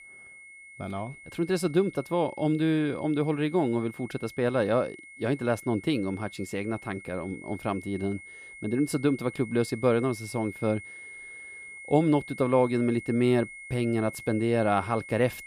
men ja. Jag tror inte det är så dumt att vara, om du, om du håller igång och vill fortsätta spela. Jag, jag har inte läst någonting om Hutchings egna tankar om, om framtiden, men det är inte så dumt att vara klubblös i början av en säsong, för om något utav lagen med lite mer pengar att spendera halkar